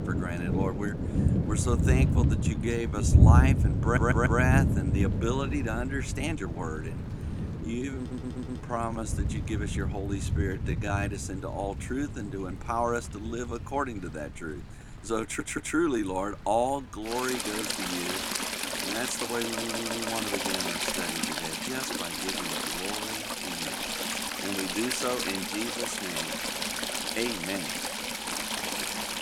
for granted lord we're, we're so thankful that you gave us life and breath and the ability to understand your word and you even promised that you'd give us your holy spirit to guide us into all truth and to empower us to live according to that truth so truly, Lord, all glory goes to you. And that's the way we want to begin our study today, just by giving glory to you. And we do so in Jesus' name. Amen.